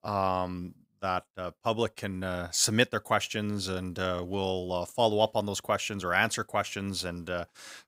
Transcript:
um, that uh, public can uh, submit their questions, and uh, we'll uh, follow up on those questions or answer questions. And